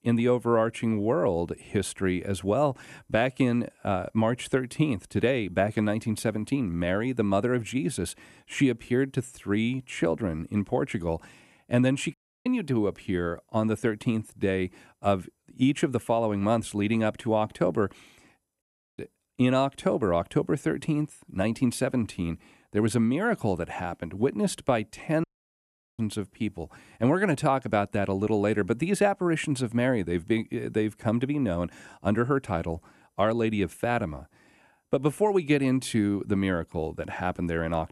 in the overarching world history as well back in uh, March 13th today back in 1917 Mary the mother of Jesus she appeared to three children in Portugal and then she continued to appear on the 13th day of each of the following months leading up to October and in October October 13th 1917 there was a miracle that happened, witnessed by tens thousands of people. And we're going to talk about that a little later. But these apparitions of Mary, they've, been, they've come to be known under her title, Our Lady of Fatima. But before we get into the miracle that happened there in